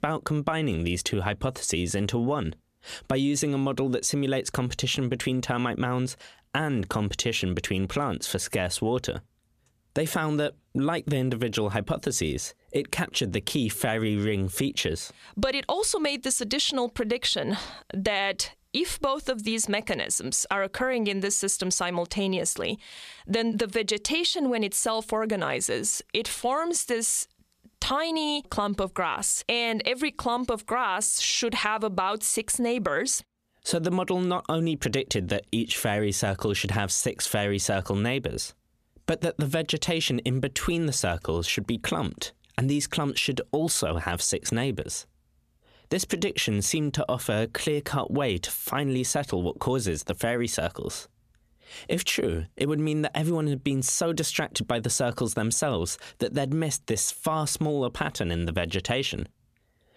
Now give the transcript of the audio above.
combining these two hypotheses into one by using a model that simulates competition between termite mounds and competition between plants for scarce water. They found that, like the individual hypotheses, it captured the key fairy ring features. But it also made this additional prediction that if both of these mechanisms are occurring in this system simultaneously, then the vegetation, when it self organizes, it forms this tiny clump of grass, and every clump of grass should have about six neighbors. So the model not only predicted that each fairy circle should have six fairy circle neighbors, but that the vegetation in between the circles should be clumped, and these clumps should also have six neighbors. This prediction seemed to offer a clear cut way to finally settle what causes the fairy circles. If true, it would mean that everyone had been so distracted by the circles themselves that they'd missed this far smaller pattern in the vegetation.